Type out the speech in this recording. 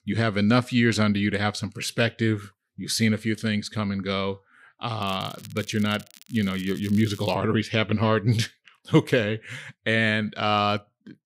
you have enough years under you to have some perspective you've seen a few things come and go uh, but you're not, you know, your, your musical arteries haven't hardened. okay. And,